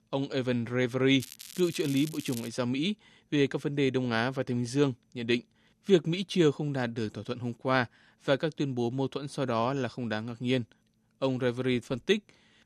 ông Evan Reverie, cựu trợ lý Bộ trưởng Ngoại giao Mỹ về các vấn đề Đông Á và Thành Bình Dương nhận định việc Mỹ chưa không đạt được thỏa thuận hôm qua và các tuyên bố mâu thuẫn sau đó là không đáng ngạc nhiên. Ông Reverry phân tích,